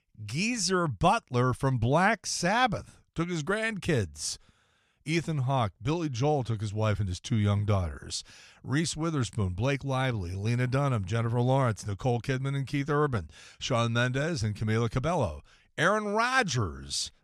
Geezer Butler from Black Sabbath took his grandkids. Ethan Hawke, Billy Joel took his wife and his two young daughters, Reese Witherspoon, Blake Lively, Lena Dunham, Jennifer Lawrence, Nicole Kidman and Keith Urban, Sean Mendes and Camila Cabello, Aaron Rodgers